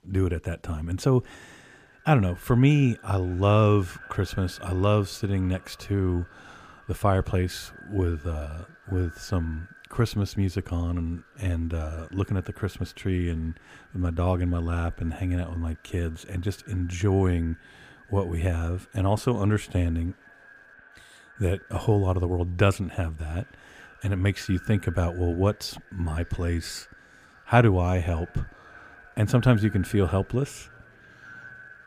do it at that time? And so. I don't know. For me, I love Christmas. I love sitting next to the fireplace with, uh, with some Christmas music on and, and uh, looking at the Christmas tree and with my dog in my lap and hanging out with my kids and just enjoying what we have and also understanding that a whole lot of the world doesn't have that. And it makes you think about, well, what's my place? How do I help? And sometimes you can feel helpless.